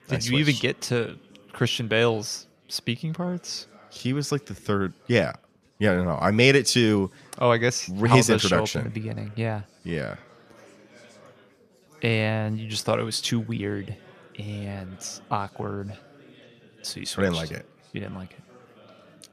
did you even get to christian bale's speaking parts he was like the third yeah yeah no, no i made it to oh i guess his introduction show up in the beginning yeah yeah and you just thought it was too weird and awkward so you I didn't like it you didn't like it